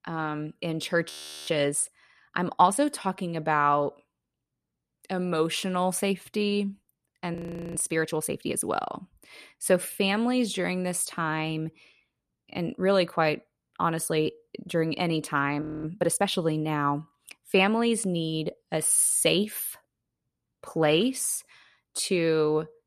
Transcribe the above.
in churches I'm also talking about emotional safety and spiritual safety as well. So families during this time and really quite honestly during any time but especially now families need a safe place to